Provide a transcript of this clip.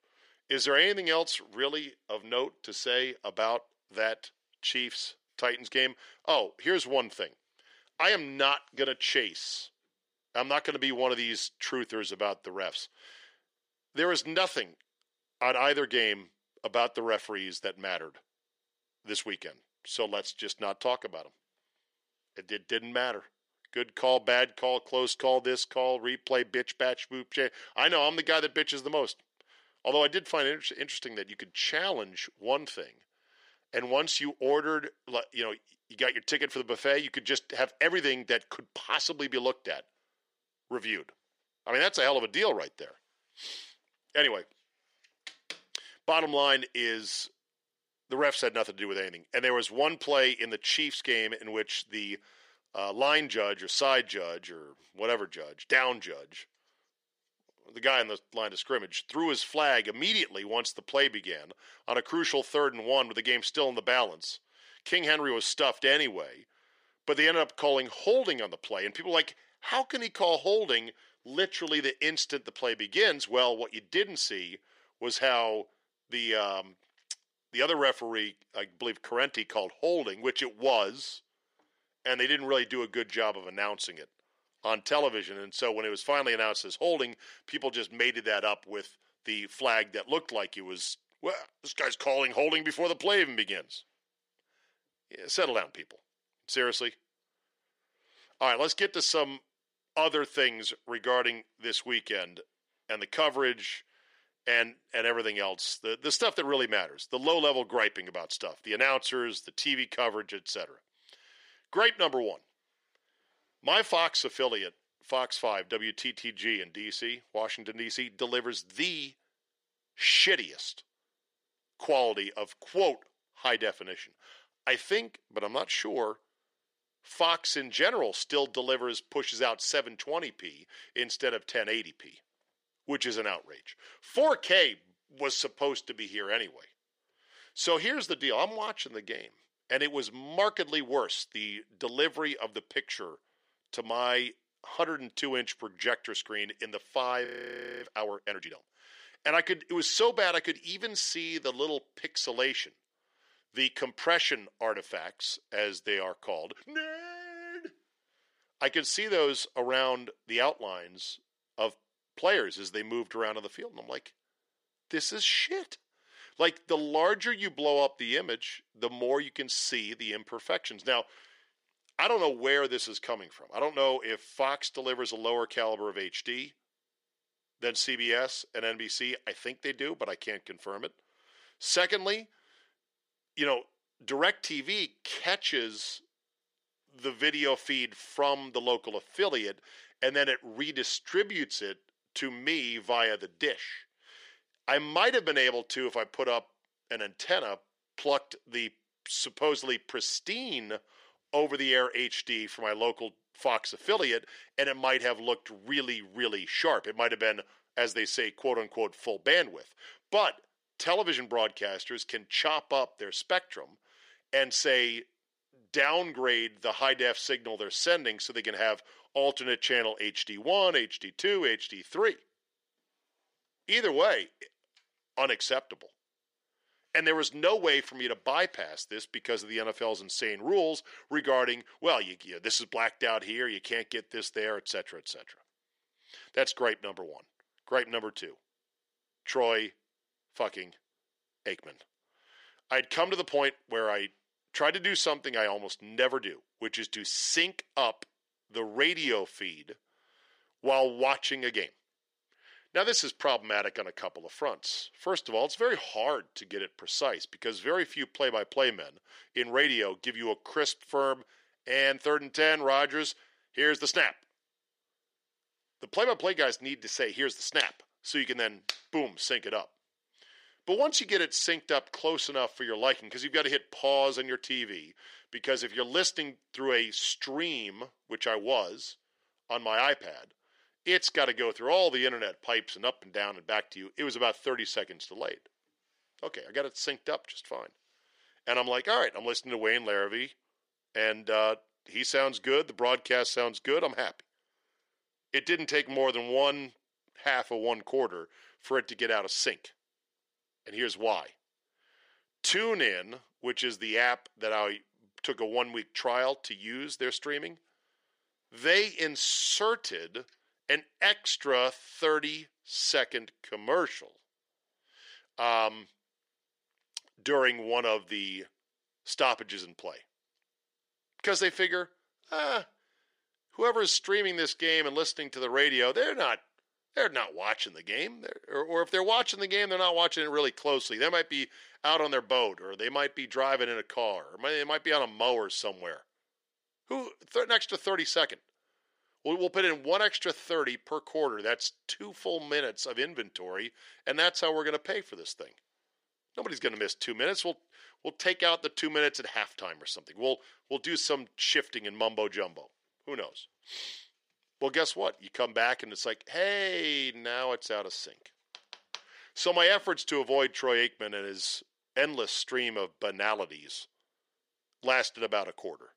Is there anything else really of note to say about that Chiefs Titans game? Oh, here's one thing. I am not going to chase. I'm not going to be one of these truthers about the refs. There is nothing on either game about the referees that mattered this weekend. So let's just not talk about them. It did, didn't matter. Good call, bad call, close call, this call, replay, bitch, batch, boop, jay. I know I'm the guy that bitches the most. Although I did find it inter- interesting that you could challenge one thing. And once you ordered, you know, you got your ticket for the buffet, you could just have everything that could possibly be looked at reviewed. I mean, that's a hell of a deal right there. Anyway, bottom line is the refs had nothing to do with anything and there was one play in the chiefs game in which the uh, line judge or side judge or whatever judge down judge the guy in the line of scrimmage threw his flag immediately once the play began on a crucial third and one with the game still in the balance king henry was stuffed anyway but they ended up calling holding on the play and people were like how can he call holding literally the instant the play begins well what you didn't see was how the um, the other referee, I believe, Correnti, called holding, which it was, and they didn't really do a good job of announcing it on television. And so when it was finally announced as holding, people just mated that up with the flag that looked like it was, well, this guy's calling holding before the play even begins. Yeah, settle down, people. Seriously? All right, let's get to some other things regarding this weekend and the coverage. And, and everything else, the, the stuff that really matters, the low-level griping about stuff, the announcers, the TV coverage, et cetera. Gripe number one, my Fox affiliate, Fox 5, WTTG in D.C., Washington, D.C., delivers the shittiest quality of, quote, high definition. I think, but I'm not sure, Fox in general still delivers, pushes out 720p instead of 1080p. Which is an outrage. 4K was supposed to be here anyway. So here's the deal. I'm watching the game, and it was markedly worse the delivery of the picture to my 102-inch projector screen in the five-hour energy dome. And I could it was so bad I could even see the little pixelation. The compression artifacts, as they are called. Nerd! I could see those around the outlines. Players as they moved around in the field. And I'm like, this is shit. Like, the larger you blow up the image, the more you can see the imperfections. Now, I don't know where this is coming from. I don't know if Fox delivers a lower caliber of HD than CBS and NBC. I think they do, but I can't confirm it. Secondly, you know, DirecTV catches the video feed from the local affiliate and then it redistributes it. To me via the dish. I might have been able to, if I put up an antenna, plucked the supposedly pristine over the air HD for my local Fox affiliate, and it might have looked really, really sharp. It might have been, as they say, quote unquote, full bandwidth. But television broadcasters can chop up their spectrum and say, downgrade the high def signal they're sending so they can have alternate channel hd1 hd2 hd3 either way unacceptable and there was no way for me to bypass this because of the nfl's insane rules regarding well you, you, this is blacked out here you can't get this there etc etc that's gripe number one gripe number two troy fucking aikman i'd come to the point where i tried to do something i almost never do which is to sync up the radio feed while watching a game now this is problematic on a couple of fronts first of all it's very hard to get it precise because very few play-by-play men in radio give you a crisp firm and third and 10 rogers here's the snap the play-by-play guys need to say here's the snap so you can then boom sync it up but once you get it synced up close enough for your liking, because you've got to hit pause on your TV, because if you're listening through a stream, which I was, on my iPad, it's got to go through all the internet pipes and up and down and back to you. It was about 30 seconds delayed. Okay, I got it synced up just fine. And I'm like, all right, I'm listening to Wayne Larravee, and uh, he sounds good, the broadcast sounds good, I'm happy. It didn't take more than one half of one quarter for it to get out of sync and here's why tune in which is the app that i took a one week trial to use their streaming they inserted an extra 30 second commercial um, during one of the stoppages in play because they figure ah, whoever is streaming this game and listening to the radio they're not they're not watching the game, or, or if they're watching the game, they're not watching it really closely. They might be out on their boat, or they might be driving in a car, or might, they might be on a mower somewhere. Who th- an extra thirty second? We'll, we'll put in one extra thirty per quarter. That's two full minutes of inventory, and that's how we're going to pay for this thing. Nobody's going to miss two minutes. We'll we'll take out the two minutes at halftime or something. We'll we'll do some shifting in mumbo jumbo. Who knows? Well, guess what? You come back and it's like, hey, now it's out of sync. So, my efforts to avoid Troy Aikman and his endless stream of banalities lasted about a quarter.